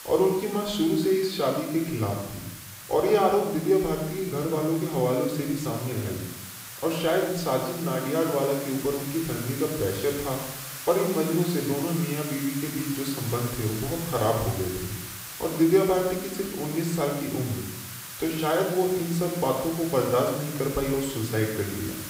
और उनकी माँ शुरू से इस शादी के खिलाफ थी और ये आरोप दिव्या भारती के घर वालों के हवालों से भी सामने आई और शायद साजिद नाडियाड वाला के ऊपर उनकी फैमिली का प्रेशर था और इन वजहों से दोनों मियाँ बीवी के बीच जो संबंध थे वो बहुत खराब हो गए थे और दिव्या भारती की सिर्फ उन्नीस साल की उम्र तो शायद वो इन सब बातों को बर्दाश्त नहीं कर पाई और सुसाइड कर लिया